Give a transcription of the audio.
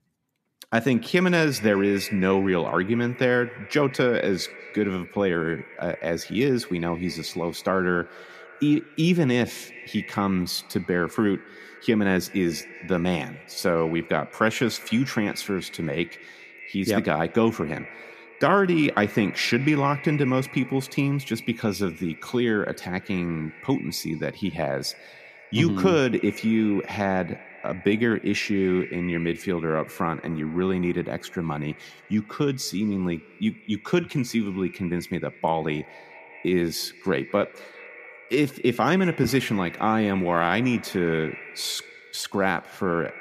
I think Jimenez, there is no real argument there. Jota, as good of a player uh, as he is, we know he's a slow starter. E- even if he comes to bear fruit, Jimenez is the man. So we've got precious few transfers to make. He's yep. the guy, go for him. Darty, I think, should be locked into most people's teams just because of the clear attacking potency that he has. You mm-hmm. could, if you had a bigger issue in your midfielder up front and you really needed extra money, you could seemingly you, you could conceivably convince me that Bali is great. But if if I'm in a position like I am where I need to score scrap for